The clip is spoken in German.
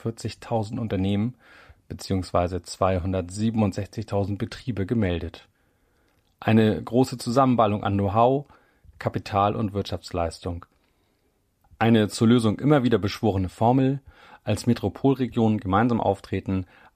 Unternehmen beziehungsweise 267.000 Betriebe gemeldet. Eine große Zusammenballung an Know-how, Kapital und Wirtschaftsleistung. Eine zur Lösung immer wieder beschworene Formel, als Metropolregionen gemeinsam auftreten,